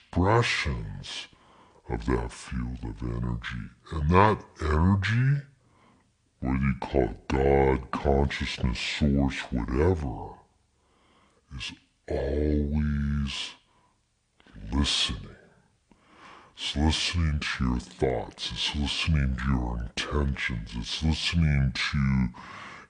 of that field of energy. And that energy, whether you call it God, consciousness, source, whatever, is always listening. It's listening to your thoughts. It's listening to your intentions. It's listening to